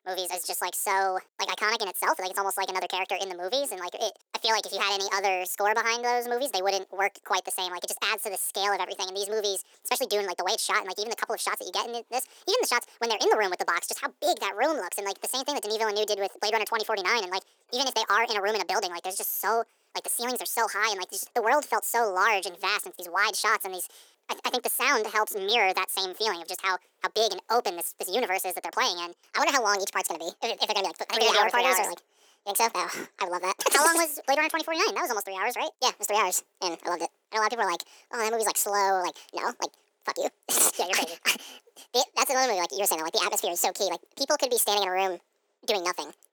movies is just like so like iconic in itself like it's almost like another character in the movies and like it I feel like if you had any other score behind those movies, they wouldn't work quite the same. Like, it just adds to the scale of everything. And these movies, especially doing, like, the way it's shot and, like, even the couple of shots that you get in the, this, even the shots when they're in the room with the box, just how big that room looks. And, like, the same thing that Denis Villeneuve did with Blade Runner 2049 and, like, even if they are in a room in a building, like, there's just so like the ceilings are so high and like just the world felt so large and vast and it's these wide shots and these i, th- I think the sound helps mirror that same feeling of just how, how big and open this this universe is that they're playing in i wonder how long each part's going to be if, if they're going to be like think three hour three parters hours. or like you think so That'll, i would love that how long was blade runner 2049 that was almost three hours right yeah it was three hours and okay. i loved it I a lot of people are like, "Oh, that movie's like slow." Like, no, like, fuck you. yeah, you're crazy. I, I, the, that's another movie. Like you were saying, though, like the atmosphere is so key. Like, people could be standing in a room doing nothing,